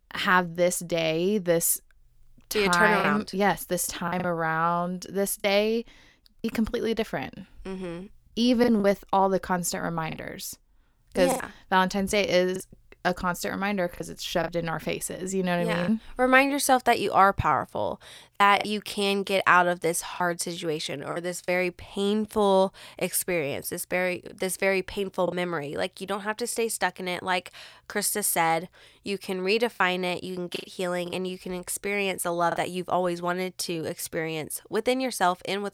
have this day, this time yeah, turn around. Yes, this time around this day be completely different, mm-hmm. even with all the constant reminders. Because yeah. Valentine's Day is a constant reminder cuz it's shoved in our faces, you know what yeah. I mean? Remind yourself that you are powerful, that you can get out of this hard situation or this very painful experience, this very this very painful memory. Like you don't have to stay stuck in it. Like Krista said, you can redefine it, you can get healing and you can experience the love that you've always wanted to experience within yourself and